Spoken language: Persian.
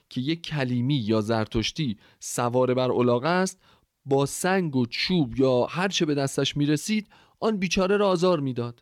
که یک کلیمی یا زرتشتی سوار بر الاغ است با سنگ و چوب یا هرچه به دستش می رسید آن بیچاره را آزار میداد